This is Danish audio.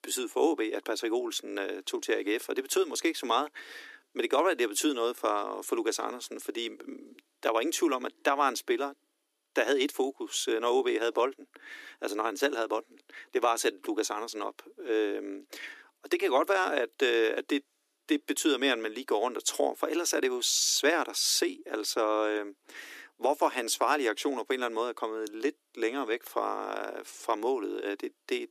betyde for OB, at Patrick Olsen øh, tog til AGF. Og det betød måske ikke så meget, men det kan godt være, at det har betydet noget for, for Lukas Andersen, fordi mh, der var ingen tvivl om, at der var en spiller, der havde et fokus, når OB havde bolden. Altså, når han selv havde bolden. Det var at sætte Lukas Andersen op. Øhm, og det kan godt være, at, at det, det betyder mere, end man lige går rundt og tror. For ellers er det jo svært at se. Altså, øhm, hvorfor hans farlige aktioner på en eller anden måde er kommet lidt længere væk fra, fra målet. Det, det,